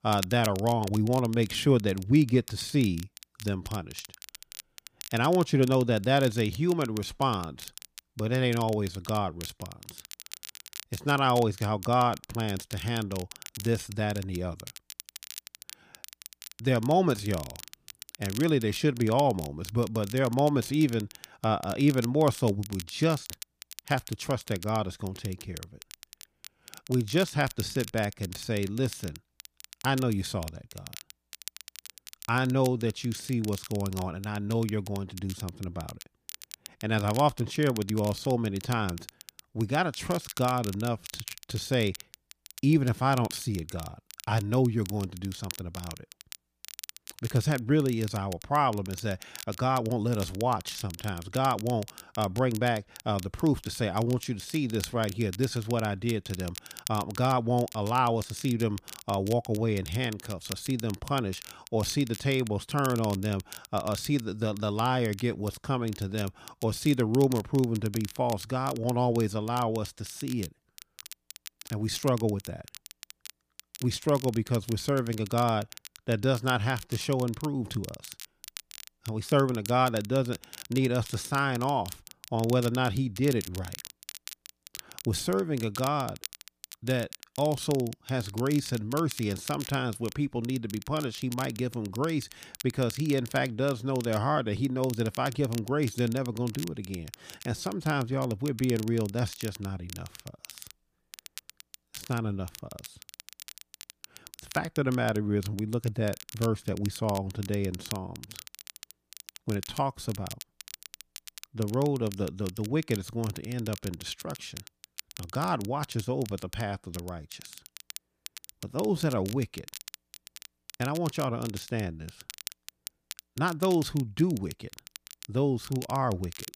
uh, that are wrong, we want to make sure that we get to see them punished. And I want you to know that that is a human response, but it ain't always a God response. It's not always how God plans to handle this, that, and the other. There are moments, y'all, and really they should be all moments. But but there are moments even uh, uh, even more so. We, we just have to trust that God is going to take care of it. We just have to sit back and say, Listen, I know you saw that, God. I know that you see what's going on, and I know you're going to do something about it. And as I've often shared with you all so many times, we got to trust God enough to, to say, Even if I don't see it, God, I know you're going to do something about it. Because that really is our problem is that uh, God won't let us watch sometimes. God won't uh, bring back uh, the proof to say, I want you to see this right here. This is what I did to them. Um, God won't allow us to see them uh, walk away in handcuffs or see them punished or see the tables turn on them uh, or see the, the, the liar get what's coming to them or see the rumor proven to be false. God won't always allow us to see it. And we struggle with that. We struggle because we're serving a God. That does not have to show and prove to us. And we're serving a God that doesn't need us to sign off on whether or not He did it right. We're serving a God that also has grace and mercy. And sometimes, where people need to be punished, He might give them grace because He, in fact, does know their heart that He knows that if I give them grace, they're never going to do it again. And sometimes, y'all, if we're being real, that's just not enough for us. It's not enough for us fact of the matter is when we look at that verse that we saw today in Psalms when it talks about the road of the, the, the wicked is going to end up in destruction now God watches over the path of the righteous but those that are wicked and I want y'all to understand this not those who do wicked those who are wicked